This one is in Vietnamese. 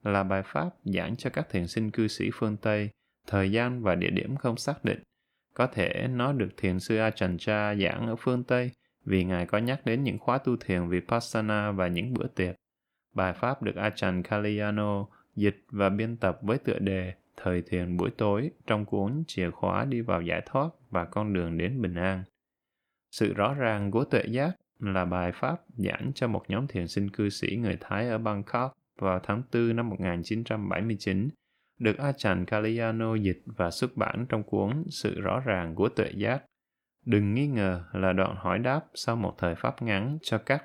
là bài pháp giảng cho các thiền sinh cư sĩ phương tây thời gian và địa điểm không xác định có thể nó được thiền sư Achan Cha giảng ở phương Tây vì ngài có nhắc đến những khóa tu thiền Vipassana và những bữa tiệc. Bài pháp được Achan Kalyano dịch và biên tập với tựa đề Thời thiền buổi tối trong cuốn Chìa khóa đi vào giải thoát và con đường đến bình an. Sự rõ ràng của tuệ giác là bài pháp giảng cho một nhóm thiền sinh cư sĩ người Thái ở Bangkok vào tháng 4 năm 1979 được Achan Kaliano dịch và xuất bản trong cuốn Sự Rõ Ràng của Tuệ Giác. Đừng nghi ngờ là đoạn hỏi đáp sau một thời pháp ngắn cho các